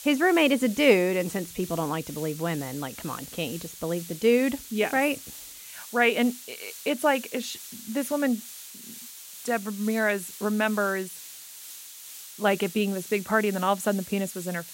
his roommate is a dude. And since people don't like to believe women, like, come on, can't you just believe the dude? Yes. Right. Right. And it's like this woman, Deborah Ramirez, remembers. Like it being this big party, and then all of a sudden the penis was in her